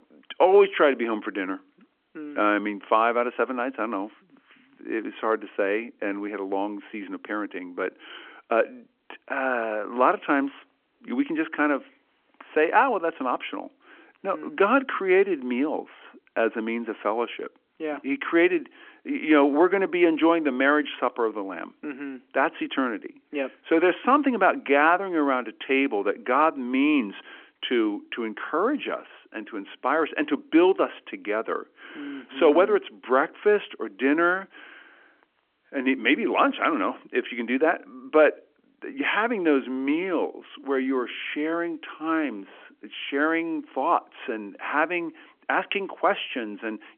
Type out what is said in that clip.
true. Uh, always try to be home for dinner. Mm-hmm. I mean, five out of seven nights, I don't know. It's hard to say. And we had a long season of parenting. But uh, t- uh, a lot of times we can just kind of say, ah, oh, well, that's an optional. No, mm-hmm. God created meals as a means of fellowship. Yeah, He created, you know, we're going to be enjoying the marriage supper of the Lamb. Mm-hmm. That's eternity. Yep. So there's something about gathering around a table that God means. To, to encourage us and to inspire us and to build us together mm-hmm. so whether it's breakfast or dinner and maybe lunch i don't know if you can do that but having those meals where you're sharing times sharing thoughts and having asking questions and